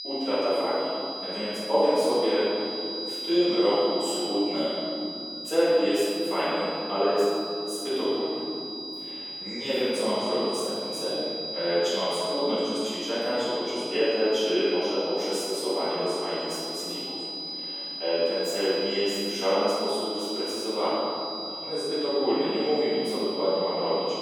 utrata wagi. Więc powiem sobie, w tym roku schudnę. Cel jest fajny, ale jest zbyt ogólny. Nie wiem, co mam zrobić z takim celem. Czy mam schudnąć przez ćwiczenia, czy poprzez dietę, czy może poprzez stosowanie rozmaitych specyfików? Ten cel nie jest w żaden sposób sprecyzowany. On jest zbyt ogólny. Nie mówi mi, co dokładnie mam robić.